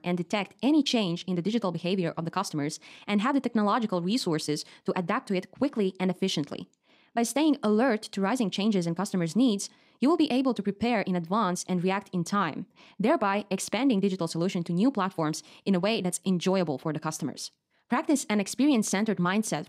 and detect any change in the digital behavior of the customers and have the technological resources to adapt to it quickly and efficiently. By staying alert to rising changes in customers' needs, you will be able to prepare in advance and react in time. Thereby expanding digital solution to new platforms in a way that's enjoyable for the customers. Practice an experience centered mindset